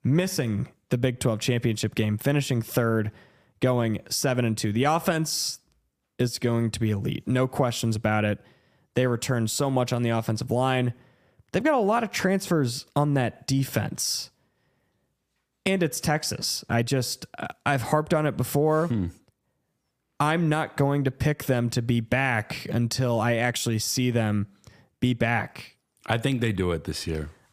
missing the Big 12 championship game, finishing third, going seven and two. The offense is going to be elite. No questions about it. They return so much on the offensive line, they've got a lot of transfers on that defense and it's Texas. I just I've harped on it before. Hmm. I'm not going to pick them to be back until I actually see them be back. I think they do it this year.